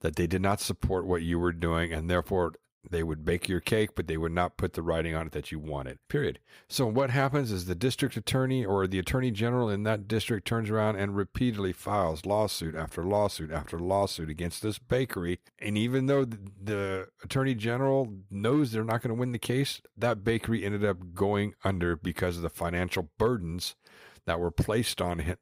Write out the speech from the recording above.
that they did not support what you were doing and therefore they would bake your cake, but they would not put the writing on it that you wanted. Period. So, what happens is the district attorney or the attorney general in that district turns around and repeatedly files lawsuit after lawsuit after lawsuit against this bakery. And even though the, the attorney general knows they're not going to win the case, that bakery ended up going under because of the financial burdens that were placed on